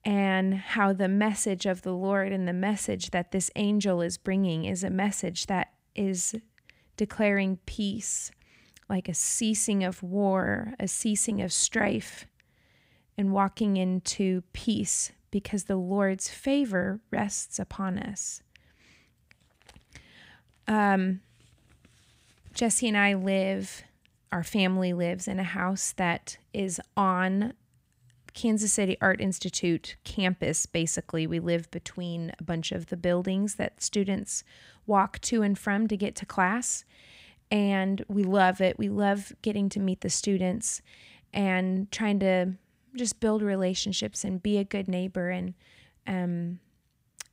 And how the message of the Lord and the message that this angel is bringing is a message that is declaring peace, like a ceasing of war, a ceasing of strife, and walking into peace because the Lord's favor rests upon us. Um. Jesse and I live. Our family lives in a house that is on Kansas City Art Institute campus. basically. We live between a bunch of the buildings that students walk to and from to get to class. And we love it. We love getting to meet the students and trying to just build relationships and be a good neighbor and um,